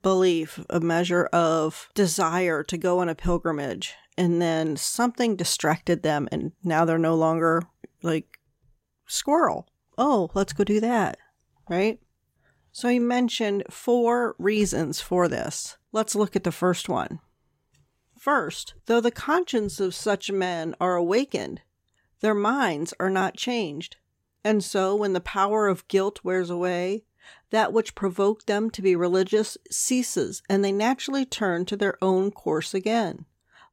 belief, a measure of desire to go on a pilgrimage, and then something distracted them, and now they're no longer like squirrel. Oh, let's go do that, right? So he mentioned four reasons for this. Let's look at the first one. First, though the conscience of such men are awakened, their minds are not changed. And so, when the power of guilt wears away, that which provoked them to be religious ceases and they naturally turn to their own course again,